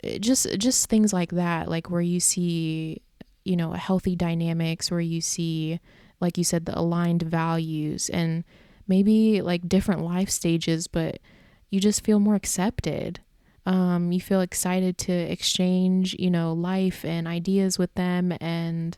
just just things like that, like where you see, you know, a healthy dynamics, where you see, like you said, the aligned values and maybe like different life stages, but you just feel more accepted. Um, you feel excited to exchange, you know, life and ideas with them and